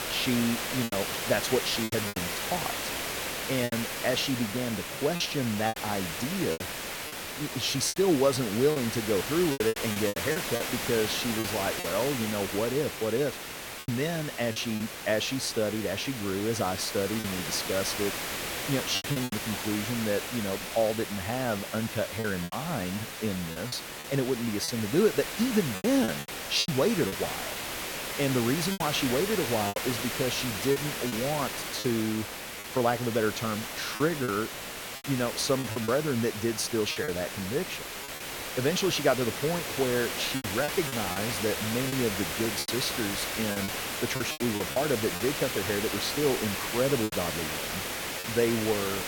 she, you know, that's what she had been taught. And as she began to question that idea, she still wasn't willing to go through with it and get a haircut because she was like, well, you know, what if, what if? And then as she, as she studied, as she grew, as I studied and we discussed it, you know, she came to the conclusion that, you know, Paul didn't have uncut hair in mind in this, and it wouldn't be a sin to do it. But even then, she waited a while. And the reason why she waited a while is because she didn't want to, for lack of a better term, trigger, you know, some of her brethren that did still share that conviction. Eventually she got to the point where she recognized that many of the good sisters in the church that we were a part of that did cut their hair that were still incredibly godly women they were